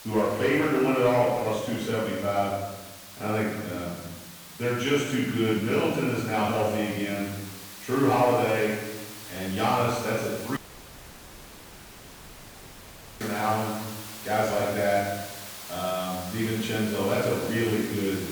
who are favored to win it all at plus 275. I think um, they're just too good. Middleton is now healthy again. True holiday and Giannis, that's a three Grayson Allen, guys like that. Um, DiVincenzo, that's a really good